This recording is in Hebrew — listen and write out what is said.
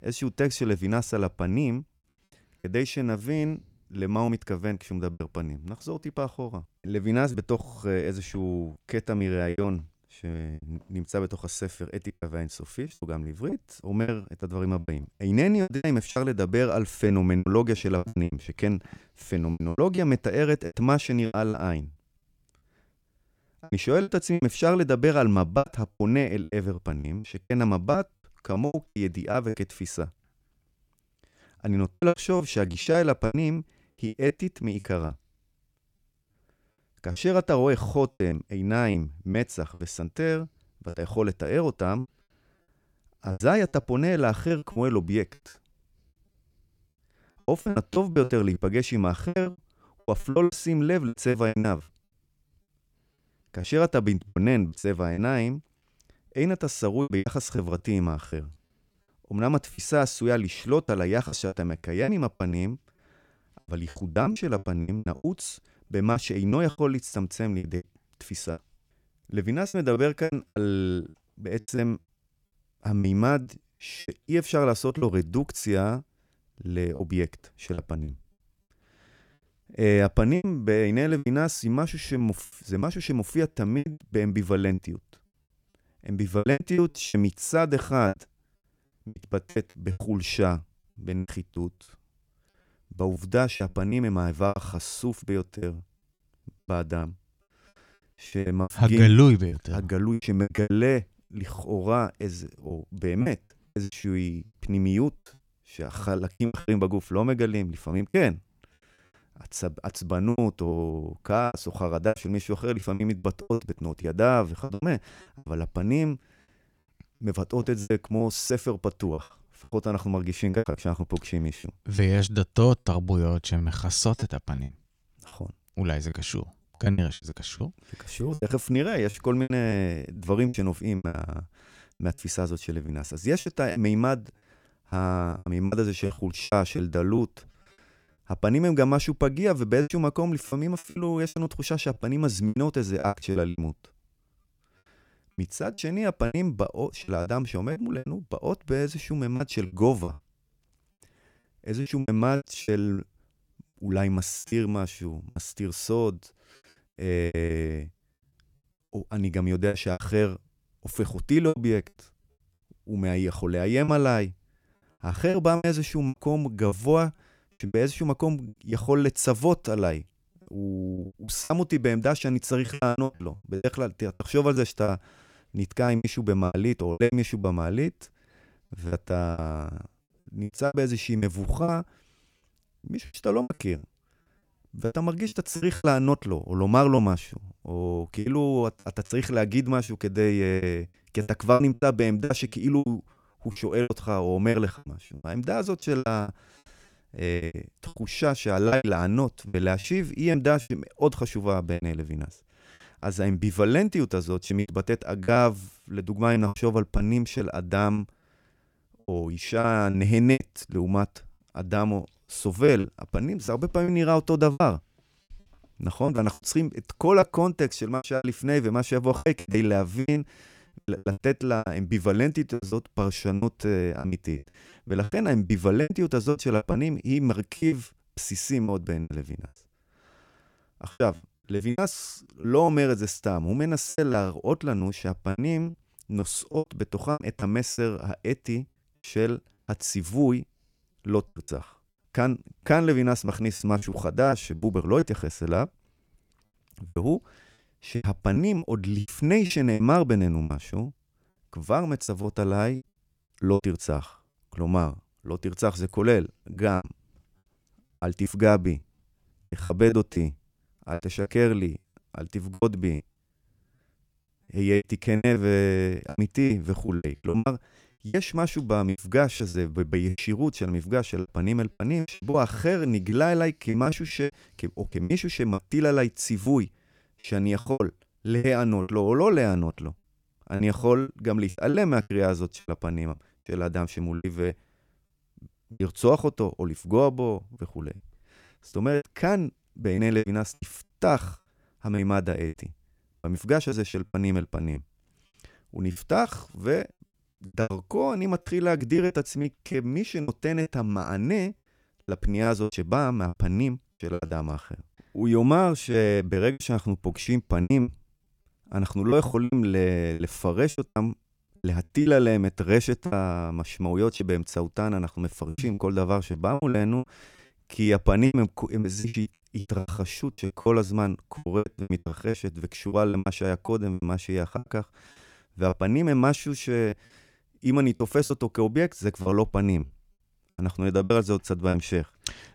איזשהו טקסט של לוינס על הפנים, כדי שנבין למה הוא מתכוון כשהוא מדבר פנים, נחזור טיפה אחורה. לוינס בתוך איזשהו קטע מראיון שנמצא בתוך הספר אתיקה והאינסופי, גם לעברית, אומר את הדברים הבאים. אינני יודע אם אפשר לדבר על פנומנולוגיה של הפנים, שכן פנומנולוגיה מתארת את מה שנראה לעין. אני שואל את עצמי אם אפשר לדבר על מבט הפונה אל עבר פנים, שכן המבט כמוהו כידיעה וכתפיסה. אני נוטה לחשוב שהגישה אל הפנים היא אתית מעיקרה. כאשר אתה רואה חותם, עיניים, מצח וסנתר, ואתה יכול לתאר אותם, אזי אתה פונה אל האחר כמו אל אובייקט. האופן הטוב ביותר להיפגש עם האחר הוא אף לא לשים לב לצבע עיניו. כאשר אתה מתבונן בצבע העיניים, אין אתה שרוי ביחס חברתי עם האחר. אמנם התפיסה עשויה לשלוט על היחס שאתה מקיים עם הפנים, אבל ייחודם של הפנים נעוץ במה שאינו יכול להצטמצם לידי תפיסה. לוינס מדבר כאן על בעצם המימד שאי אפשר לעשות לו רדוקציה לאובייקט של הפנים. הפנים בעיני לוינס משהו שמופ... זה משהו שמופיע תמיד באמביוולנטיות. אמביוולנטיות שמצד אחד, מתבטאת בחולשה, בנחיתות, בעובדה שהפנים הם האיבר החשוף ביותר באדם, שמפגין... הגלוי ביותר. הגלוי שמגלה לכאורה איזה, או באמת, איזושהי פנימיות שהחלקים האחרים בגוף לא מגלים, לפעמים כן, עצבנות או כעס או חרדה של מישהו אחר לפעמים מתבטאות בתנועות ידיו וכדומה, אבל הפנים... מבטאות את זה כמו ספר פתוח. לפחות אנחנו מרגישים ככה כשאנחנו פוגשים מישהו. ויש דתות, תרבויות, שמכסות את הפנים. נכון. אולי זה קשור. כנראה שזה קשור. זה קשור, תכף נראה. יש כל מיני דברים שנובעים מה... מהתפיסה הזאת של לוינס. אז יש את המימד, המימד הזה של חולשה, של דלות. הפנים הם גם משהו פגיע, ובאיזשהו מקום, לפעמים אפילו יש לנו תחושה שהפנים מזמינות איזה אקט של אלימות. מצד שני, הפנים באות, של האדם שעומד מולנו באות באיזשהו ממד של גובה. איזשהו ממד של אולי מסתיר משהו, מסתיר סוד. אה, או, אני גם יודע שהאחר הופך אותי לאובייקט. הוא מהיכול לאיים עליי. האחר בא מאיזשהו מקום גבוה, שבאיזשהו מקום יכול לצוות עליי. הוא... הוא שם אותי בעמדה שאני צריך לענות לו. בדרך כלל, תחשוב על זה שאתה נתקע עם מישהו במעלית, או עולה עם מישהו במעלית, ואתה נמצא באיזושהי מבוכה, מישהו שאתה לא מכיר, ואתה מרגיש שאתה צריך לענות לו, או לומר לו משהו, או כאילו אתה צריך להגיד משהו כדי... כי אתה כבר נמצא בעמדה שכאילו הוא שואל אותך או אומר לך משהו. העמדה הזאת של ה... Eh, תחושה שעליי לענות ולהשיב, היא עמדה שמאוד חשובה בעיני לוינז. אז האמביוולנטיות הזאת שמתבטאת, אגב, לדוגמה, אם נחשוב על פנים של אדם או אישה נהנית לעומת אדם או סובל, הפנים, זה הרבה פעמים נראה אותו דבר, נכון? ואנחנו צריכים את כל הקונטקסט של מה שהיה לפני ומה שיבוא אחרי כדי להבין. לתת לאמביוולנטיות הזאת פרשנות אמיתית. ולכן האמביוולנטיות הזאת של הפנים היא מרכיב בסיסי מאוד בעיני לוינס. עכשיו, לוינס לא אומר את זה סתם, הוא מנסה להראות לנו שהפנים נושאות בתוכם את המסר האתי של הציווי לא תרצח. כאן, כאן לוינס מכניס משהו חדש שבובר לא התייחס אליו, והוא... שהפנים, עוד לפני שנאמר בינינו משהו, כבר מצוות עליי לא תרצח. כלומר, לא תרצח זה כולל גם אל תפגע בי, תכבד אותי, אל תשקר לי, אל תבגוד בי, הייתי כנה ואמיתי וכולי. כלומר, יש משהו במפגש הזה, ב- בישירות של מפגש של הפנים אל פנים, שבו האחר נגלה אליי כמשהו ש... או כמישהו שמטיל עליי ציווי. שאני יכול להיענות לו או לא להיענות לו. אני יכול גם להתעלם מהקריאה הזאת של הפנים של האדם שמולי ולרצוח אותו או לפגוע בו וכולי. זאת אומרת, כאן בעיני לוינס נפתח המימד האתי, במפגש הזה של פנים אל פנים. הוא נפתח ודרכו אני מתחיל להגדיר את עצמי כמי שנותן את המענה לפנייה הזאת שבאה מהפנים של האדם האחר. הוא יאמר שברגע שאנחנו פוגשים פנים, אנחנו לא יכולים ל- לפרש אותם, להטיל עליהם את רשת המשמעויות שבאמצעותן אנחנו מפרשים כל דבר שבא מולנו, כי הפנים הם, הם איזושהי התרחשות שכל הזמן קורית ומתרחשת וקשורה למה שהיה קודם ומה שיהיה אחר כך. והפנים הם משהו שאם אני תופס אותו כאובייקט, זה כבר לא פנים. אנחנו נדבר על זה עוד קצת בהמשך.